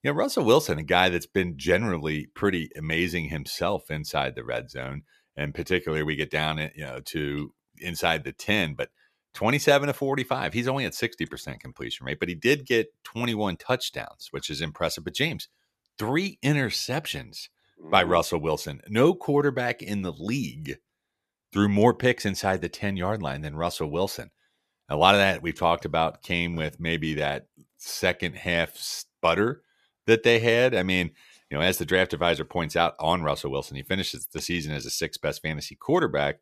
you know russell wilson a guy that's been generally pretty amazing himself inside the red zone and particularly we get down at, you know to inside the 10 but 27 to 45 he's only at 60% completion rate but he did get 21 touchdowns which is impressive but james three interceptions by Russell Wilson. No quarterback in the league threw more picks inside the 10-yard line than Russell Wilson. A lot of that we've talked about came with maybe that second half sputter that they had. I mean, you know, as the draft advisor points out on Russell Wilson, he finishes the season as a sixth best fantasy quarterback